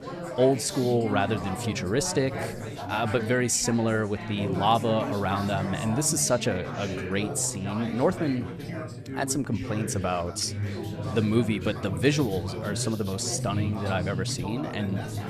old school rather than futuristic uh, but very similar with the lava around them and this is such a, a great scene northman had some complaints about the movie, but the visuals are some of the most stunning that I've ever seen. And